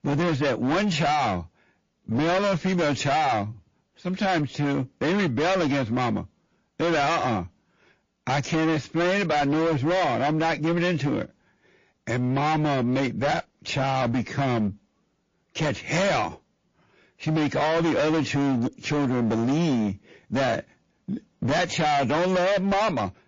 But there's that one child Male or female child, sometimes too, they rebel against mama. They're like, uh uh-uh. uh, I can't explain it, but I know it's wrong. I'm not giving into it. And mama make that child become, catch hell. She make all the other children, children believe that that child don't love mama.